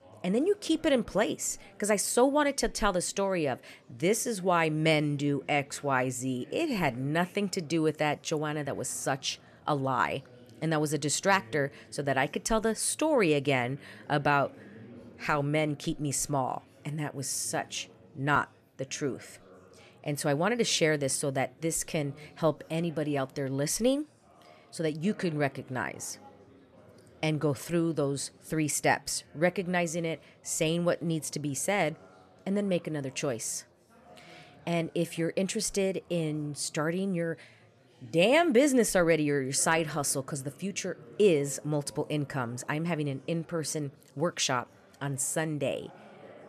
and then you keep it in place. Because I so wanted to tell the story of this is why men do XYZ, it had nothing to do with that, Joanna. That was such a lie. And that was a distractor so that I could tell the story again about how men keep me small. And that was such not the truth. And so I wanted to share this so that this can help anybody out there listening so that you can recognize and go through those three steps recognizing it, saying what needs to be said, and then make another choice. And if you're interested in starting your Damn business already, or your side hustle because the future is multiple incomes. I'm having an in person workshop on Sunday,